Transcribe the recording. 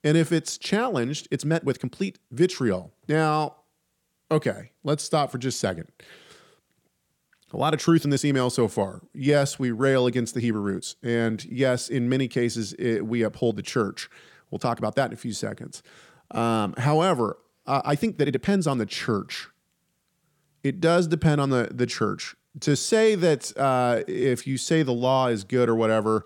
And if it's challenged, it's met with complete vitriol. Now, Okay, let's stop for just a second. A lot of truth in this email so far. Yes, we rail against the Hebrew roots. And yes, in many cases, it, we uphold the church. We'll talk about that in a few seconds. Um, however, uh, I think that it depends on the church. It does depend on the, the church. To say that uh, if you say the law is good or whatever,